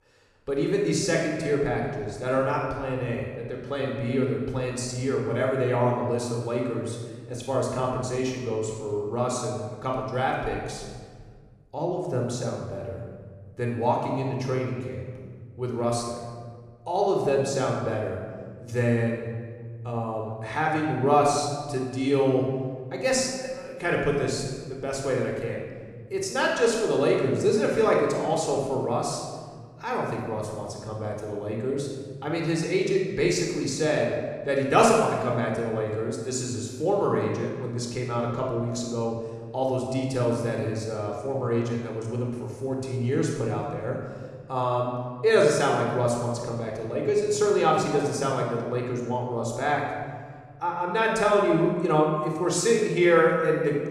But even these second-tier packages that are not plan A, that they're plan B or they're plan C or whatever they are on the list of Lakers as far as compensation goes for Russ and a couple draft picks, all of them sound better than walking into training camp with Russ there. All of them sound better than um, having Russ to deal – I guess uh, kind of put this the best way that I can. It's not just for the Lakers. Doesn't it feel like it's also for Russ? I don't think Russ wants to come back to the Lakers. I mean, his agent basically said that he doesn't want to come back to the Lakers. This is his former agent when this came out a couple weeks ago. All those details that his uh, former agent that was with him for fourteen years put out there. Um, it doesn't sound like Russ wants to come back to the Lakers, and certainly, obviously, it doesn't sound like that the Lakers want Russ back. I'm not telling you, you know, if we're sitting here and the